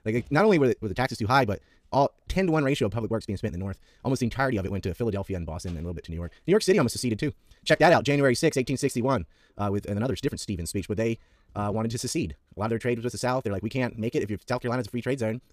like they, not only were the, were the taxes too high but all 10 to 1 ratio of public works being spent in the North. Almost the entirety of it went to Philadelphia and Boston and a little bit to New York. New York City almost seceded too. Check that out January 6, 1861, uh, with and another different Stevens speech, but they uh, wanted to secede. A lot of their trade was with the South. They're like, we can't make it. If South Carolina is a free trade zone